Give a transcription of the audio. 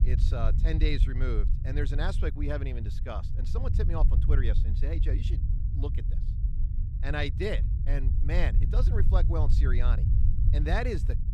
It's uh, 10 days removed. And there's an aspect we haven't even discussed. And someone tipped me off on Twitter yesterday and said, Hey, Joe, you should look at this. And I did. And man, it doesn't reflect well on Sirianni. And that is the,